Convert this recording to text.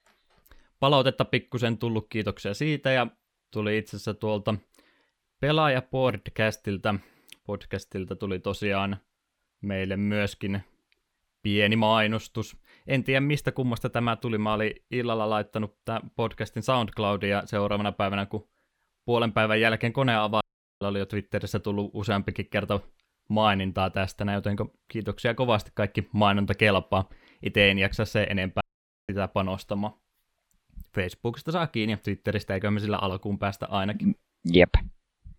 Palautetta pikkusen tullut, kiitoksia siitä, ja tuli itse asiassa tuolta Pelaajapodcastilta, podcastilta tuli tosiaan meille myöskin pieni mainostus, en tiedä, mistä kummasta tämä tuli. Mä olin illalla laittanut tämän podcastin SoundCloudia seuraavana päivänä, kun puolen päivän jälkeen koneen avasin. Siellä oli jo Twitterissä tullut useampikin kerta mainintaa tästä, joten kiitoksia kovasti kaikki mainonta kelpaa. Itse en jaksa se enempää sitä panostamaan. Facebookista saa kiinni ja Twitteristä eikö me sillä alkuun päästä ainakin. Jep.